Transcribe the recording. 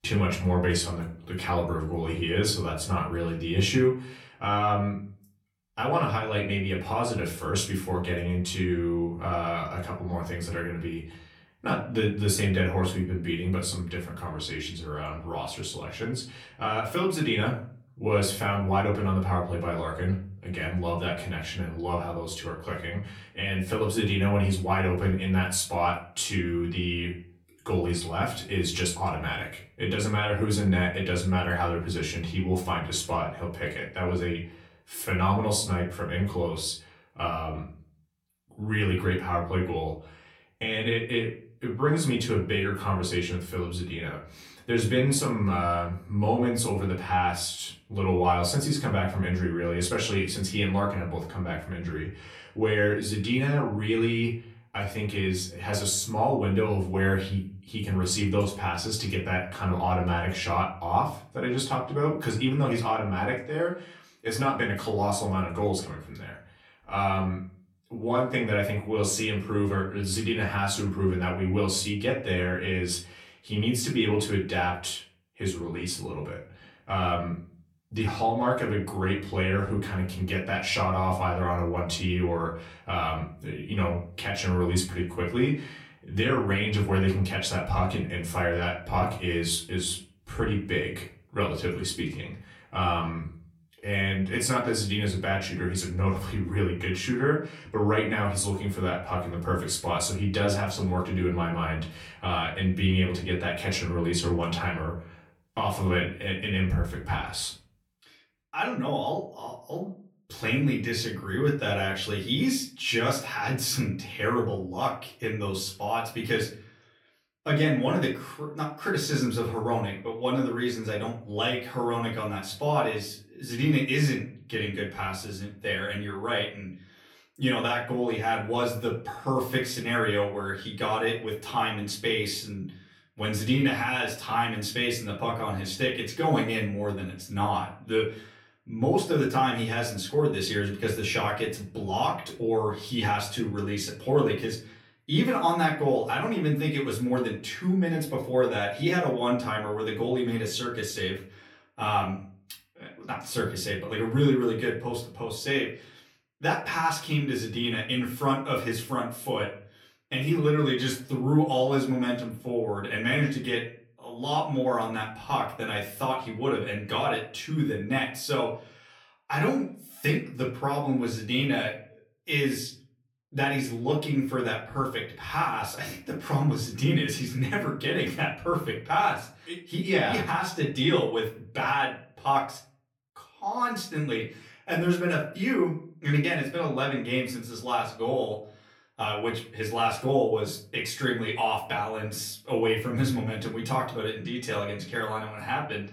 too much more based on the, the caliber of goalie he is so that's not really the issue um I want to highlight maybe a positive first before getting into uh, a couple more things that are going to be not the the same dead horse we've been beating, but some different conversations around roster selections. Uh, Philip Zadina was found wide open on the power play by Larkin. Again, love that connection. I love how those two are clicking. And Philip Zadina, when he's wide open in that spot to the goalie's left, is just automatic. It doesn't matter who's in net, it doesn't matter how they're positioned. He will find a spot and he'll pick it. That was a Phenomenal snipe from in close, um, really great power play goal, and it, it it brings me to a bigger conversation with philip Zadina. There's been some uh, moments over the past little while since he's come back from injury, really, especially since he and Larkin have both come back from injury, where Zadina really I think is has a small window of where he he can receive those passes to get that kind of automatic shot off that I just talked about because even though he's automatic there. It's not been a colossal amount of goals coming from there. Um, one thing that I think we'll see improve, or Zedina has to improve, and that we will see get there is he needs to be able to adapt his release a little bit. Um, the hallmark of a great player who kind of can get that shot off either on a one t or um, you know catch and release pretty quickly, their range of where they can catch that puck and, and fire that puck is is pretty big, relatively speaking. Um, and it's not that Zadina is a bad shooter he's a notably really good shooter but right now he's looking for that puck in the perfect spot so he does have some work to do in my mind uh in being able to get that catch and release or one timer off of it an imperfect pass i don't know i'll i'll plainly disagree with that actually he's just had some terrible luck in those spots because Again, one of the cr- not criticisms of Heronic, but one of the reasons I don't like Heronic on that spot is Zadina isn't getting good passes there. And you're right. And, you know, that goal he had was the perfect scenario where he got it with time and space. And when Zadina has time and space and the puck on his stick, it's going in more than it's not. The most of the time he hasn't scored this year is because the shot gets blocked or he has to release it poorly. Cause even on that goal, I don't even think it was more than two minutes before that. He had a one timer where the goalie made a circus save. Um, not circus save, but like a really, really good post to post save. That pass came to Zadina in front of his front foot, and he literally just threw all his momentum forward and managed to get a lot more on that puck than I thought he would have and got it to the net. So I don't think the problem with Zadina is. That he's looking for that perfect pass. I think the problem with Zidane is he's never getting that perfect pass. It, he, yeah, he has to deal with bad pucks constantly, and there's been a few. And again, it's been 11 games since his last goal, uh, which his last goal was extremely off balance, away from his momentum. We talked about it in detail against Carolina. What happened?